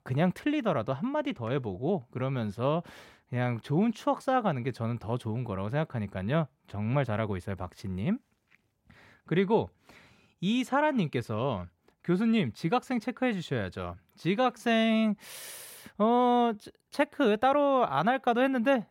그냥 틀리더라도 한마디 더 해보고 그러면서 그냥 좋은 추억 쌓아가는 게 저는 더 좋은 거라고 생각하니까요. 정말 잘하고 있어요, 박진님. 그리고 이사라님께서 교수님, 지각생 체크해 주셔야죠. 지각생... 어 체크 따로 안 할까도 했는데